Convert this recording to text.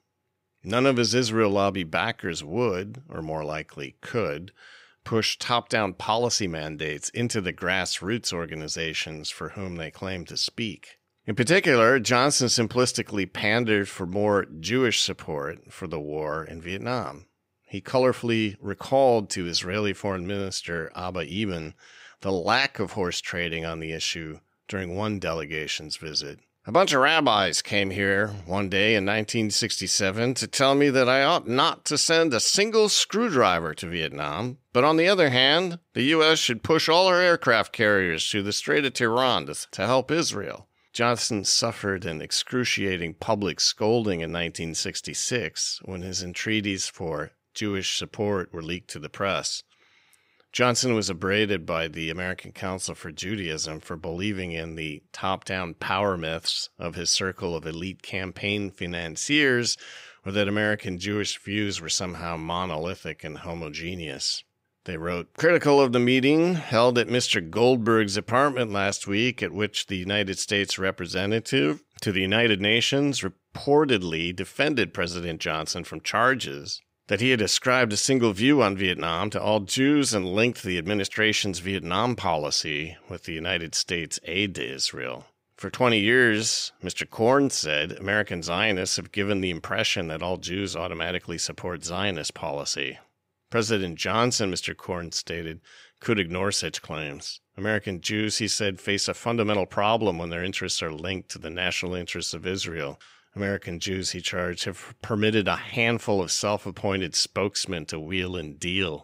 None of his Israel lobby backers would, or more likely, could, push top-down policy mandates into the grassroots organizations for whom they claim to speak. In particular, Johnson simplistically pandered for more Jewish support for the war in Vietnam. He colorfully recalled to Israeli Foreign Minister Abba Eban the lack of horse trading on the issue during one delegation's visit. A bunch of rabbis came here one day in 1967 to tell me that I ought not to send a single screwdriver to Vietnam, but on the other hand, the U.S. should push all her aircraft carriers to the Strait of Tehran to, to help Israel. Johnson suffered an excruciating public scolding in 1966 when his entreaties for Jewish support were leaked to the press. Johnson was abraded by the American Council for Judaism for believing in the top down power myths of his circle of elite campaign financiers, or that American Jewish views were somehow monolithic and homogeneous. They wrote critical of the meeting held at Mr. Goldberg's apartment last week, at which the United States representative to the United Nations reportedly defended President Johnson from charges that he had ascribed a single view on Vietnam to all Jews and linked the administration's Vietnam policy with the United States aid to Israel. For 20 years, Mr. Korn said, American Zionists have given the impression that all Jews automatically support Zionist policy. President Johnson, Mr. Korn stated, could ignore such claims. American Jews, he said, face a fundamental problem when their interests are linked to the national interests of Israel. American Jews, he charged, have permitted a handful of self appointed spokesmen to wheel and deal